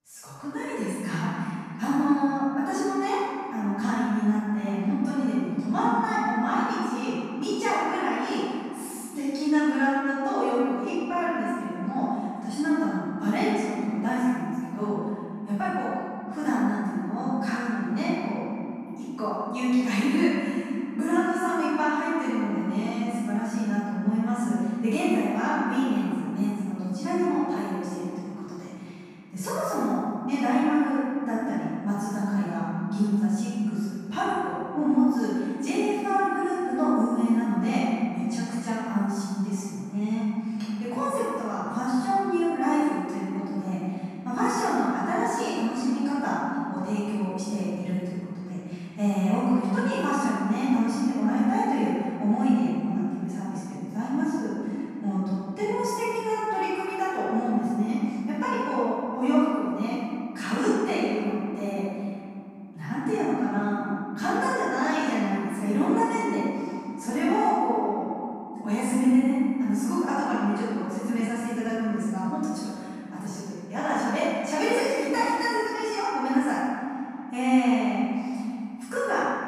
すすごくないですかあの私もねあの会員になって本当にねもう止まんないもう毎日見ちゃうぐらい素敵なブランドとお洋服がいっぱいあるんですけれども私なんてあのバレンチのとか大好きなんですけどやっぱりこう普段なんていうのを買うのにねこう一個勇気がいるブランドさんもいっぱい入ってるのでね素晴らしいなと思います。で現在はウィーメンズメンズのどちらにも対応しているということで。でそもそもね大丸。だったり松坂屋銀座6パルコを持つ JFR グループの運営なのでめちゃくちゃ安心ですよね。でコンセプトはファッションニューライフということで、まあ、ファッションの新しい楽しみ方を提供しているということで、えー、多くの人にファッションをね楽しんでもらいたいという思いで行っているサービスでございます。ももうううととっっても素敵な取りり組みだと思うんですねねやっぱりこうお洋服を、ね買うっていうのって何て言うのかな簡単じゃないじゃないですかいろんな面でそれをこうお休みでねあのすごく後からねちょっと説明させていただくんですが本当ちょっと私ちょっとやだ喋りすぎちゃいったい説明しようごめんなさい。えー、服が